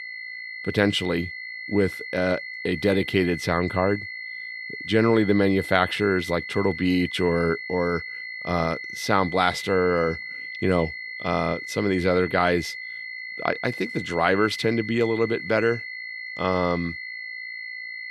potentially with a, a dedicated sound card. Generally, the manufacturers like Turtle Beach or or uh, sound Blaster, or you know, uh, some of these other guys. I, I think the drivers tend to be a little bit better um,